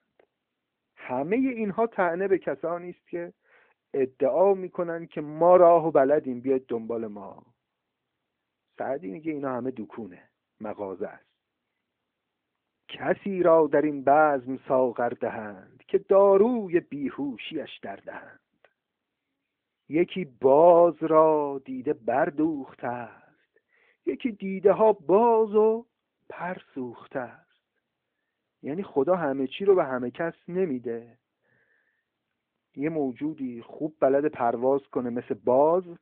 همه اینها تعنه به کسانی است که ادعا میکنند که ما راه و بلدیم بیاد دنبال ما سعدی میگه اینا همه دکونه مغازه است کسی را در این بزم ساغر دهند که داروی بیهوشیش دهند، یکی باز را دیده بردوخته است یکی دیده ها باز و پرسوخته است یعنی خدا همه چی رو به همه کس نمیده یه موجودی خوب بلد پرواز کنه مثل باز،